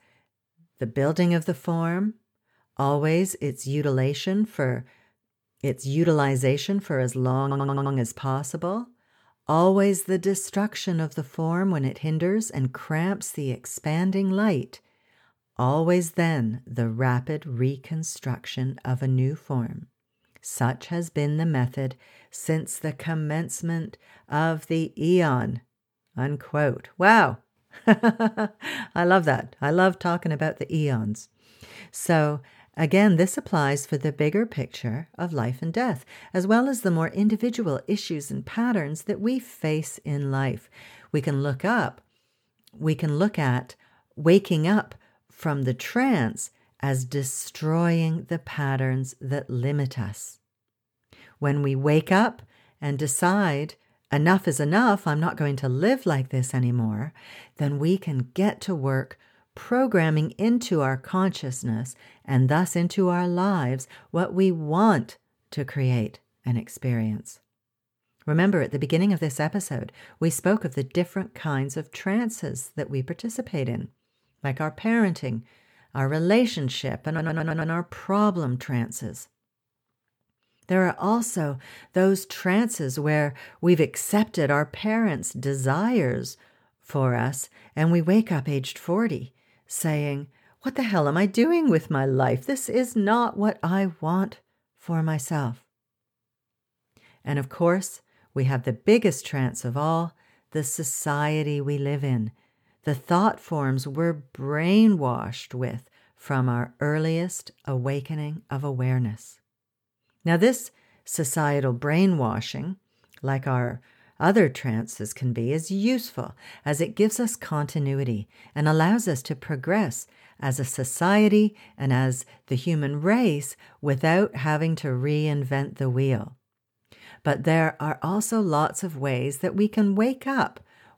the building of the form always its for its utilization for as long as possible always the destruction of the form when it hinders and cramps the expanding light always then the rapid reconstruction of a new form such has been the method since the commencement of the eon unquote wow i love that i love talking about the eons so again this applies for the bigger picture of life and death as well as the more individual issues and patterns that we face in life we can look up we can look at waking up from the trance. As destroying the patterns that limit us. When we wake up and decide, enough is enough, I'm not going to live like this anymore, then we can get to work programming into our consciousness and thus into our lives what we want to create and experience. Remember, at the beginning of this episode, we spoke of the different kinds of trances that we participate in, like our parenting. Our relationship and our problem trances. There are also those trances where we've accepted our parents' desires for us, and we wake up aged 40 saying, What the hell am I doing with my life? This is not what I want for myself. And of course, we have the biggest trance of all the society we live in, the thought forms we're brainwashed with. From our earliest awakening of awareness. Now, this societal brainwashing, like our other trances can be, is useful as it gives us continuity and allows us to progress as a society and as the human race without having to reinvent the wheel. But there are also lots of ways that we can wake up